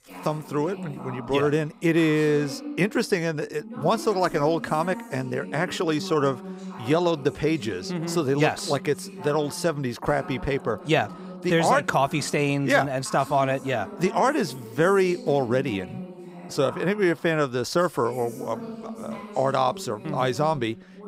Thumb through it when you, when you brought yeah. it in. It is interesting in and it once looked like an old comic and they're actually sort of yellowed the pages. Mm-hmm. So they look yes. like it's that old 70s crappy paper. Yeah. The There's art, like coffee stains yeah. and, and stuff on it. Yeah. The art is very already in. So if anybody's a fan of The Surfer or uh, uh, Art Ops or mm-hmm. Zombie,